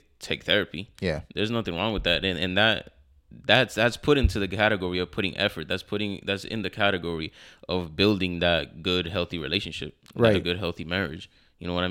take therapy. Yeah. There's nothing wrong with that. And and that that's that's put into the category of putting effort that's putting that's in the category of building that good healthy relationship right a good healthy marriage. you know what